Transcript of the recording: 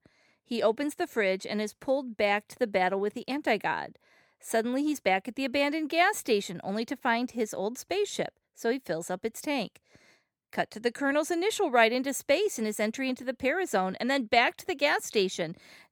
he opens the fridge and is pulled back to the battle with the anti-god suddenly he's back at the abandoned gas station only to find his old spaceship so he fills up its tank cut to the colonel's initial ride into space and in his entry into the perizon and then back to the gas station